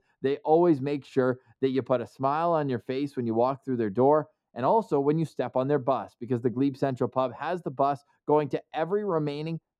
They always make sure that you put a smile on your face when you walk through their door and also when you step on their bus, because the Glebe Central Pub has the bus going to every remaining